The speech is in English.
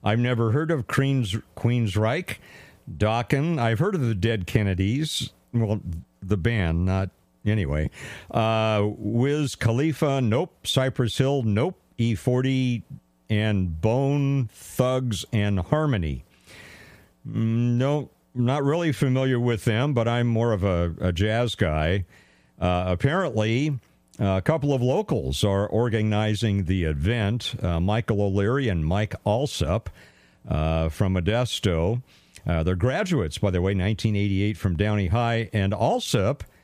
I've never heard of Queens, Queens, Reich, Dawkin. I've heard of the Dead Kennedys. Well, the band, not anyway. Uh, Wiz Khalifa, nope. Cypress Hill, nope. E40, and Bone Thugs and Harmony. No, not really familiar with them, but I'm more of a, a jazz guy. Uh, apparently. Uh, a couple of locals are organizing the event. Uh, Michael O'Leary and Mike Alsup uh, from Modesto. Uh, they're graduates, by the way, 1988 from Downey High. And Alsup